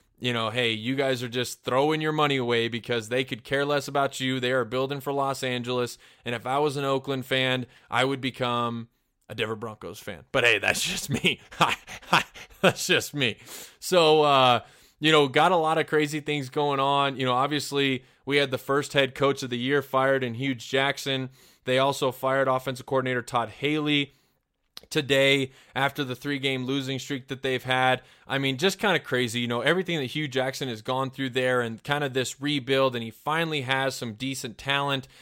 You know, hey, you guys are just throwing your money away because they could care less about you. They are building for Los Angeles, and if I was an Oakland fan, I would become a Denver Broncos fan. But hey, that's just me. that's just me. So, uh, you know, got a lot of crazy things going on. You know, obviously, we had the first head coach of the year fired in Hugh Jackson. They also fired offensive coordinator Todd Haley. Today, after the three game losing streak that they've had, I mean, just kind of crazy, you know, everything that Hugh Jackson has gone through there and kind of this rebuild, and he finally has some decent talent